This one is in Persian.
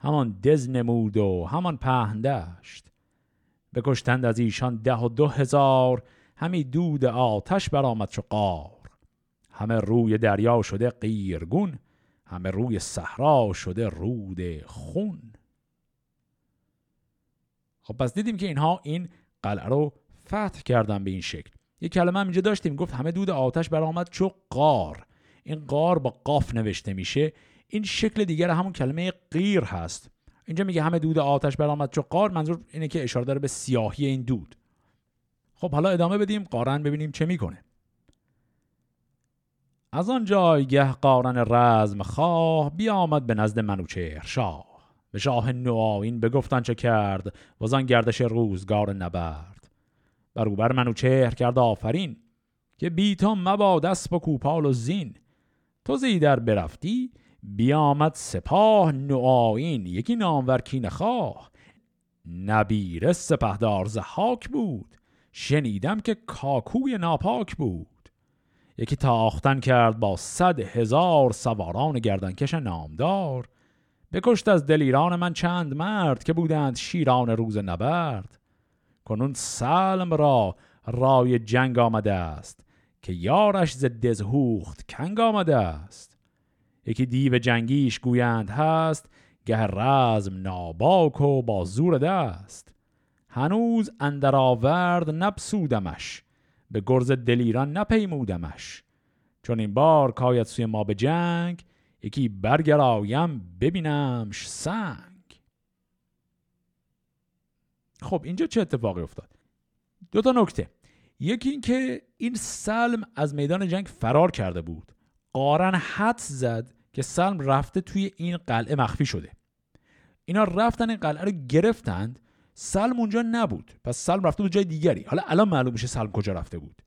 همان دز نمود و همان پهندشت بکشتند از ایشان ده و دو هزار همی دود آتش برآمد چو قار همه روی دریا شده قیرگون همه روی صحرا شده رود خون خب پس دیدیم که اینها این قلعه رو فتح کردن به این شکل یه کلمه هم اینجا داشتیم گفت همه دود آتش برآمد چو قار این قار با قاف نوشته میشه این شکل دیگر همون کلمه قیر هست اینجا میگه همه دود آتش برآمد چو قار منظور اینه که اشاره داره به سیاهی این دود خب حالا ادامه بدیم قارن ببینیم چه میکنه از آن جایگه قارن رزم خواه بی آمد به نزد منوچهر شاه به شاه نوا چه کرد وزن گردش روزگار نبرد بروبر منوچهر کرد آفرین که بیتا دست با کوپال و زین تو در برفتی بیامد سپاه نوعین یکی نامور کینخواه نبیره سپهدار زحاک بود شنیدم که کاکوی ناپاک بود یکی تاختن کرد با صد هزار سواران گردنکش نامدار بکشت از دلیران من چند مرد که بودند شیران روز نبرد کنون سلم را رای جنگ آمده است که یارش ز دزهوخت کنگ آمده است یکی دیو جنگیش گویند هست گه رزم ناباک و با زور دست هنوز اندر آورد نبسودمش به گرز دلیران نپیمودمش چون این بار کایت سوی ما به جنگ یکی برگر آیم ببینمش سنگ خب اینجا چه اتفاقی افتاد؟ دو تا نکته یکی این که این سلم از میدان جنگ فرار کرده بود قارن حد زد که سلم رفته توی این قلعه مخفی شده اینا رفتن این قلعه رو گرفتند سلم اونجا نبود پس سلم رفته بود جای دیگری حالا الان معلوم میشه سلم کجا رفته بود